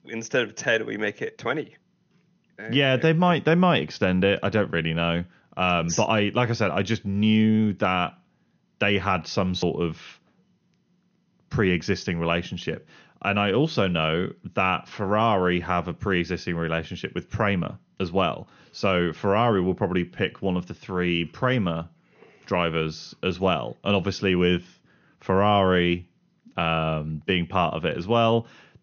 instead of ten we make it twenty. Um, yeah, they might they might extend it. I don't really know. Um, but I like I said, I just knew that they had some sort of pre-existing relationship and i also know that ferrari have a pre-existing relationship with prema as well so ferrari will probably pick one of the three prema drivers as well and obviously with ferrari um, being part of it as well